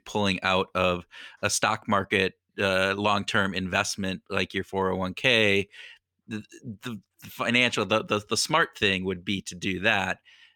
pulling out of a stock market uh, long term investment like your 401k the, the Financial, the, the the smart thing would be to do that,